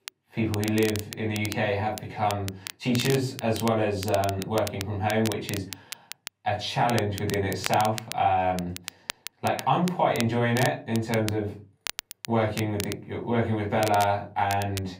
people who live in the UK have become teachers, as well as um, working from home, which is a challenge within itself. Um, like I'm quite enjoying it in terms of working with the, working with Bella, and